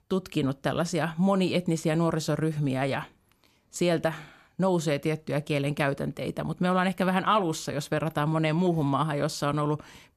tutkinut tällaisia monietnisiä nuorisoryhmiä ja sieltä nousee tiettyjä kielen käytänteitä, mutta me ollaan ehkä vähän alussa, jos verrataan moneen muuhun maahan, jossa on ollut